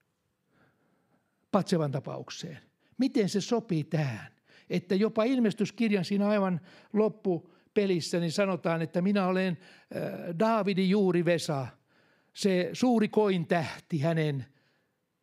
patsevan tapaukseen. Miten se sopii tähän? Että jopa ilmestyskirjan siinä aivan loppu Pelissä, niin sanotaan, että minä olen Daavidin juuri Vesa, se suuri koin tähti hänen